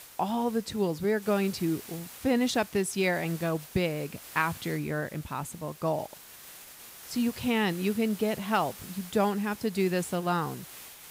all the tools we are going to finish up this year and go big after your impossible goal so you can you can get help you don't have to do this alone